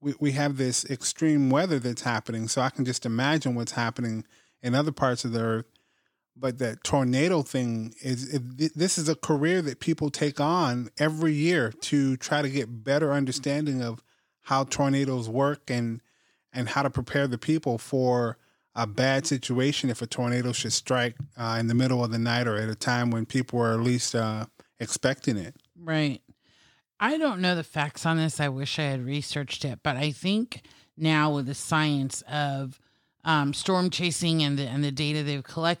We, we have this extreme weather that's happening, so I can just imagine what's happening in other parts of the earth. But that tornado thing is it, this is a career that people take on every year to try to get better understanding of how tornadoes work and and how to prepare the people for a bad situation if a tornado should strike uh, in the middle of the night or at a time when people are at least uh, expecting it. Right. I don't know the facts on this. I wish I had researched it, but I think now with the science of um, storm chasing and the and the data they've